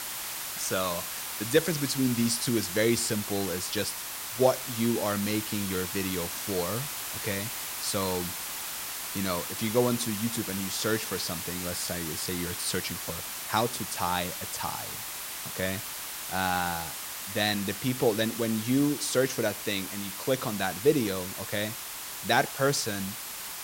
So the difference between these two is very simple, it's just what you are making your video for. Okay. So, you know, if you go into YouTube and you search for something, let's say let's say you're searching for how to tie a tie. Okay. Uh, then the people, then when you search for that thing and you click on that video, okay, that person